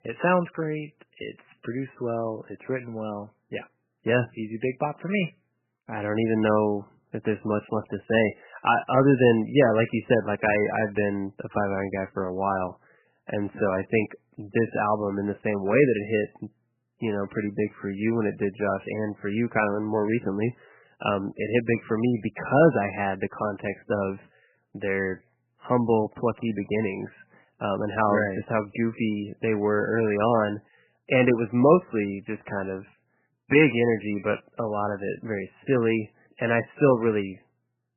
it sounds great. It's produced well. It's written well. Yeah, yeah. Easy big pop for me. I don't even know if there's much left to say I, other than yeah, like you said, like I I've been a five iron guy for a while, and so I think this album, in the same way that it hit, you know, pretty big for you when it did, Josh, and for you, Kylan, more recently. Um, it hit big for me because I had the context of their humble, plucky beginnings um, and how right. just how goofy they were early on. And it was mostly just kind of big energy, but a lot of it very silly. And I still really